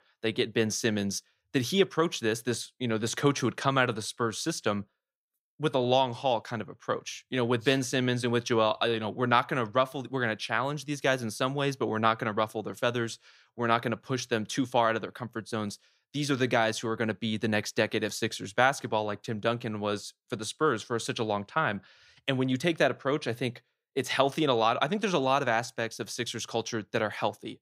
they get Ben Simmons that he approach this, this, you know, this coach who would come out of the Spurs system with a long haul kind of approach. You know, with Ben Simmons and with Joel, you know, we're not going to ruffle we're going to challenge these guys in some ways, but we're not going to ruffle their feathers. We're not going to push them too far out of their comfort zones. These are the guys who are going to be the next decade of Sixers basketball like Tim Duncan was for the Spurs for such a long time. And when you take that approach, I think, it's healthy in a lot of, i think there's a lot of aspects of sixers culture that are healthy